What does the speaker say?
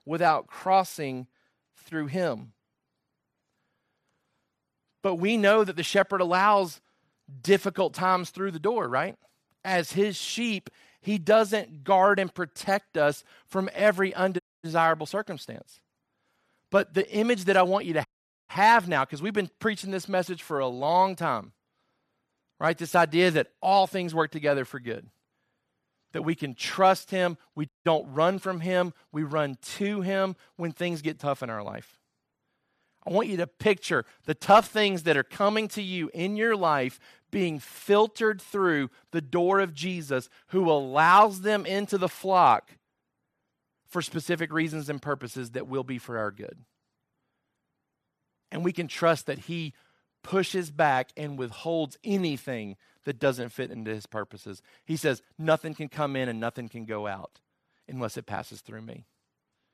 without crossing through him but we know that the shepherd allows Difficult times through the door, right? As his sheep, he doesn't guard and protect us from every undesirable circumstance. But the image that I want you to have now, because we've been preaching this message for a long time, right? This idea that all things work together for good, that we can trust him, we don't run from him, we run to him when things get tough in our life. I want you to picture the tough things that are coming to you in your life being filtered through the door of Jesus, who allows them into the flock for specific reasons and purposes that will be for our good. And we can trust that He pushes back and withholds anything that doesn't fit into His purposes. He says, Nothing can come in and nothing can go out unless it passes through me.